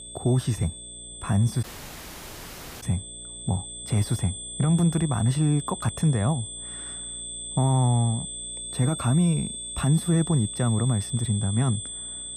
고시생, 반수생, 뭐 재수생, 이런 분들이 많으실 것 같은데요. 어, 제가 감히 반수해본 입장으로 말씀드린다면